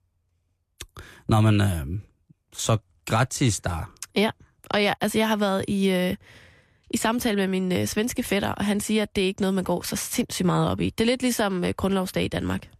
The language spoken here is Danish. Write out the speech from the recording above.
Nå, men øh, så. Gratis da. Ja, og ja, altså jeg har været i, øh, i samtale med min øh, svenske fætter, og han siger, at det er ikke noget, man går så sindssygt meget op i. Det er lidt ligesom øh, grundlovsdag i Danmark.